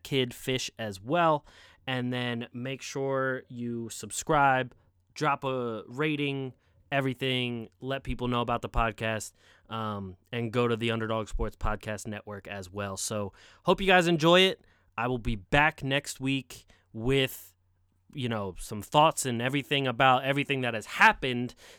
as well. And then make sure you subscribe, drop a rating, everything. Let people know about the podcast um, and go to the Underdog Sports Podcast Network as well. So hope you guys enjoy it. I will be back next week with you know some thoughts and everything about everything that has happened